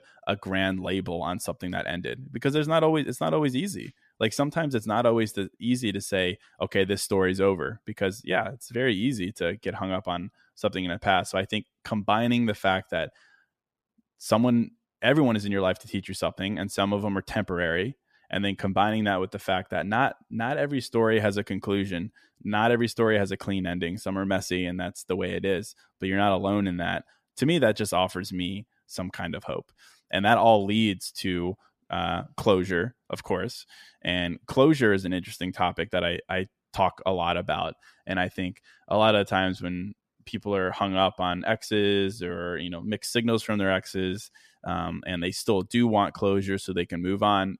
a grand label on something that ended because there's not always, it's not always easy. Like sometimes it's not always easy to say, okay, this story's over because, yeah, it's very easy to get hung up on something in the past. So I think combining the fact that someone, Everyone is in your life to teach you something, and some of them are temporary. And then combining that with the fact that not not every story has a conclusion, not every story has a clean ending. Some are messy, and that's the way it is. But you're not alone in that. To me, that just offers me some kind of hope, and that all leads to uh, closure, of course. And closure is an interesting topic that I, I talk a lot about. And I think a lot of times when people are hung up on exes or you know mixed signals from their exes. Um, and they still do want closure, so they can move on.